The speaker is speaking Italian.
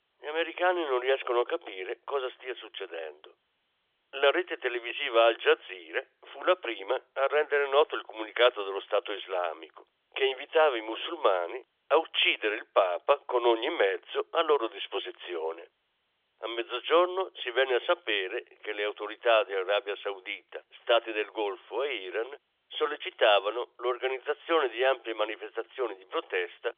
Gli americani non riescono a capire cosa stia succedendo. La rete televisiva Al Jazeera fu la prima a rendere noto il comunicato dello Stato islamico, che invitava i musulmani a uccidere il Papa con ogni mezzo a loro disposizione. A mezzogiorno si venne a sapere che le autorità di Arabia Saudita, Stati del Golfo e Iran sollecitavano l'organizzazione di ampie manifestazioni di protesta